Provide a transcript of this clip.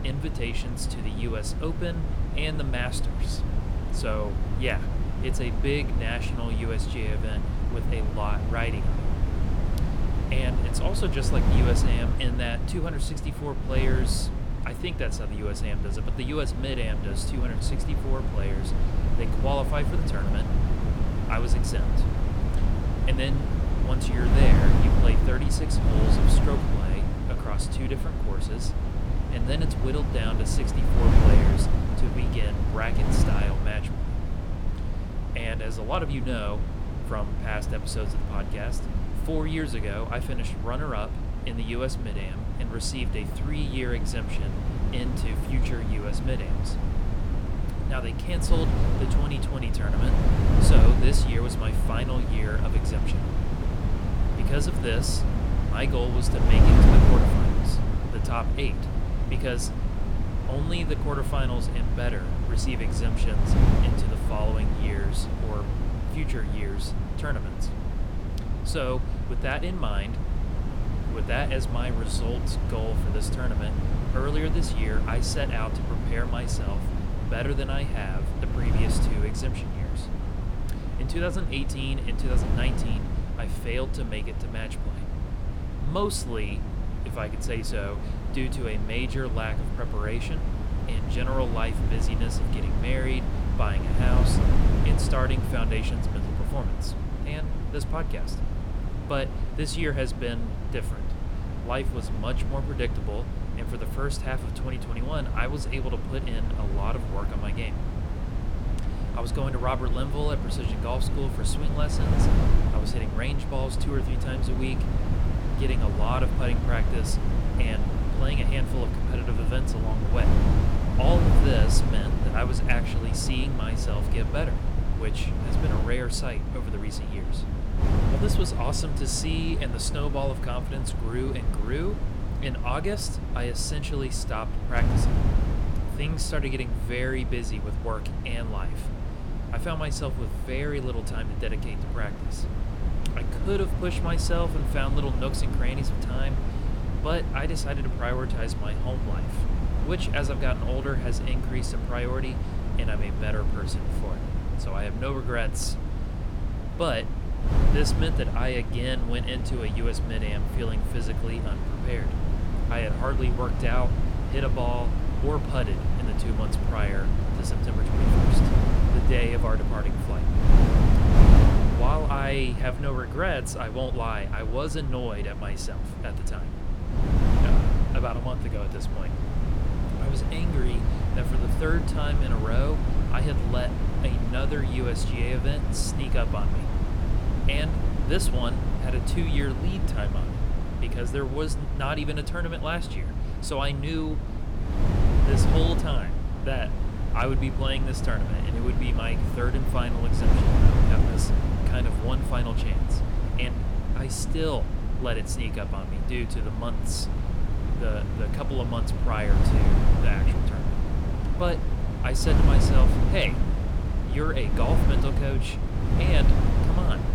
invitations to the US Open and the Masters. So yeah, it's a big national USGA event with a lot riding on it. And it's also just like the US Am in that 264 players, I think that's how the US does it, but the US Mid Am does 264 players. They qualify for the tournament. I was exempt. And then once you're there, you play 36 holes of stroke play across two different courses. And then it's whittled down to 64 players to begin bracket style match play. And as a lot of you know from past episodes of the podcast, four years ago, I finished runner up in the US Mid Am and received a three year exemption into future US Mid Am's. Now they canceled the 2020 tournament. So, this year was my final year of exemption. Because of this, my goal was to make it to the quarterfinals, the top eight, because only the quarterfinals and better receive exemptions into the following years or future years' tournaments. So, with that in mind, with that as my results goal for this tournament, earlier this year, I set out to prepare myself better than I have the previous two exemption years. In 2018 and 2019, I failed to make it to match play. Mostly, if I can say so, due to a major lack of preparation and general life busyness of getting married, buying a house, and starting Foundation's mental performance, and this podcast. But this year has been different. Life was much more predictable, and for the first half of 2021, I was able to put in a lot of work on my game. I was going to Robert Limville at Precision Golf School for swing lessons. I was hitting range balls two or three times a week, getting a lot of putting practice, and playing a handful of competitive events along the way. All of this meant that I was actually seeing myself get better, which has been a rare sight over the recent years. While this was awesome to see and the snowball of confidence grew and grew, in August, I essentially stopped practicing. Things started getting very busy with work and life. I found myself with very little time to dedicate to practice. I could have pushed myself and found little nooks and crannies of time, but I decided to prioritize my home life, which, as I've gotten older, has increased in priority, and I'm a better person for it. So I have no regrets. But this meant that I again went into a US mid-AM feeling physically unprepared. I had hardly worked out, hit a ball, or putted in the two months prior to September 21st. The day of our departing flight. While I have no regrets, I won't lie, I was annoyed at myself at the time, uh, about a month ago at this point. I was angry that for the third time in a row, I had let another USGA event sneak up on me. And this one had a two year lead time on it because there was not even a tournament last year. So I knew this whole time that. I would be playing this tournament and it would be my third and final exemption, and I would have this kind of one final chance. And I still let it sneak up on me due to the months, the, the couple of months prior to the actual tournament. But I said to myself, hey, you're a golf mental coach, and come on,